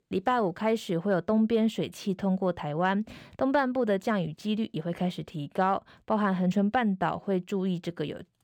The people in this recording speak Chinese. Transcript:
礼拜五开始，会有东边水气通过台湾东半部的降雨几率也会开始提高，包含恒春半岛会注意这个有